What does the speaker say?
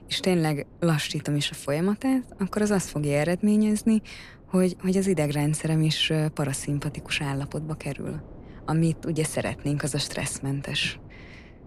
és tényleg lassítom is a folyamatát, akkor az azt fogja eredményezni, hogy, hogy az idegrendszerem is paraszimpatikus állapotba kerül. Amit ugye szeretnénk, az a stresszmentes